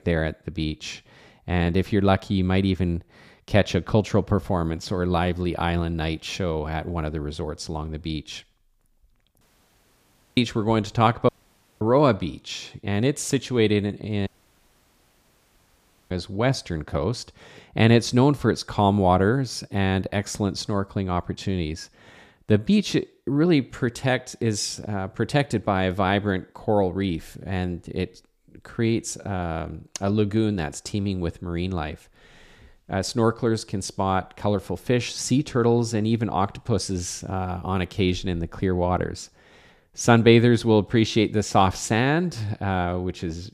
there at the beach. And if you're lucky, you might even catch a cultural performance or a lively island night show at one of the resorts along the beach. beach we're going to talk about Aroa Beach, and it's situated in Rarotonga's western coast, and it's known for its calm waters and excellent snorkeling opportunities. The beach really protects, is uh, protected by a vibrant coral reef, and it Creates uh, a lagoon that's teeming with marine life. Uh, snorkelers can spot colorful fish, sea turtles, and even octopuses uh, on occasion in the clear waters. Sunbathers will appreciate the soft sand, uh, which is